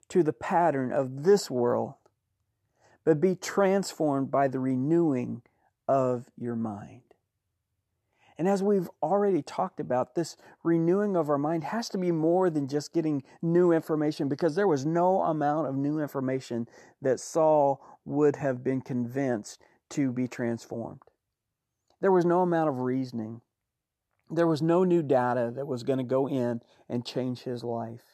to the pattern of this world, but be transformed by the renewing of your mind." And as we've already talked about, this renewing of our mind has to be more than just getting new information because there was no amount of new information that Saul would have been convinced to be transformed. There was no amount of reasoning. There was no new data that was going to go in and change his life.